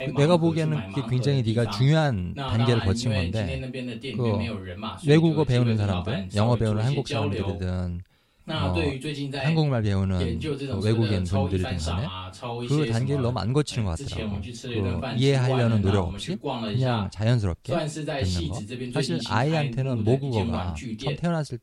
그 내가 보기에는 그게 굉장히 네가 중요한 단계를 거친 건데, 그, 외국어 배우는 사람들, 영어 배우는 한국 사람들이든, 어, 한국말 배우는 그 외국인 분들이든 간에, 그 단계를 너무 안 거치는 것 같더라고. 그, 이해하려는 노력 없이, 그냥 자연스럽게 듣는 거. 사실 아이한테는 모국어가 처음 태어났을